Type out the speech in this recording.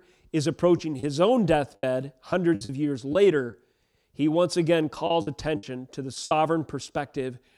is approaching his own deathbed hundreds of years later he once again calls attention to the sovereign perspective